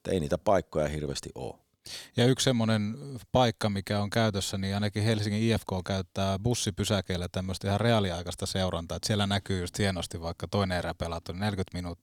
ei niitä paikkoja hirveästi ole. Ja yksi semmoinen paikka, mikä on käytössä, niin ainakin Helsingin IFK käyttää bussipysäkeillä tämmöistä ihan reaaliaikaista seurantaa. Että siellä näkyy just hienosti vaikka toinen eräpelat on niin 40